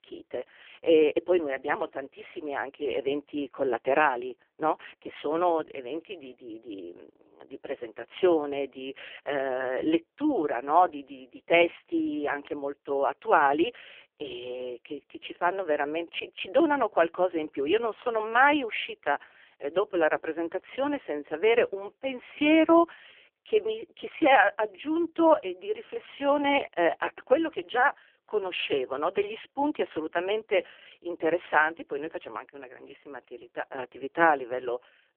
Kit. E, e poi noi abbiamo tantissimi anche eventi collaterali, no? che sono eventi di, di, di, di presentazione, di eh, lettura no? di, di, di testi anche molto attuali e che, che ci fanno veramente ci, ci donano qualcosa in più. Io non sono mai uscita eh, dopo la rappresentazione senza avere un pensiero che, che si è aggiunto eh, di riflessione eh, a quello che già. Conoscevano degli spunti assolutamente interessanti, poi noi facciamo anche una grandissima attività, attività a livello